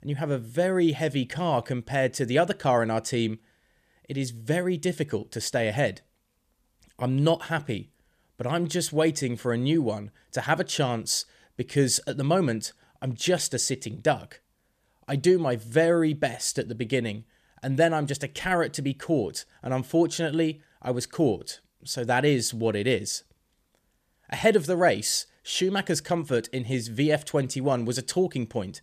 and you have a very heavy car compared to the other car in our team, it is very difficult to stay ahead. I'm not happy, but I'm just waiting for a new one to have a chance because at the moment, I'm just a sitting duck. I do my very best at the beginning, and then I'm just a carrot to be caught, and unfortunately, I was caught. So that is what it is. Ahead of the race, Schumacher's comfort in his VF21 was a talking point